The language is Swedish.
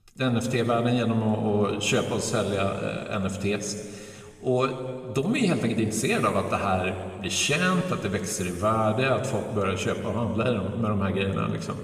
NFT-världen genom att köpa och sälja NFTs. Och de är helt enkelt intresserade av att det här blir känt, att det växer i värde, att folk börjar köpa och handla med de här grejerna. Liksom.